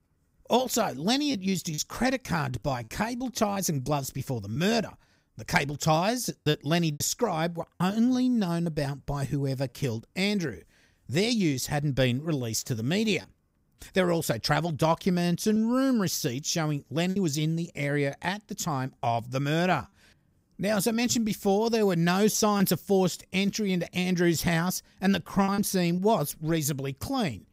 Also, Lenny had used his credit card to buy cable ties and gloves before the murder. The cable ties that Lenny described were only known about by whoever killed Andrew. Their use hadn't been released to the media. There were also travel documents and room receipts showing Lenny was in the area at the time of the murder. Now, as I mentioned before, there were no signs of forced entry into Andrew's house and the crime scene was reasonably clean.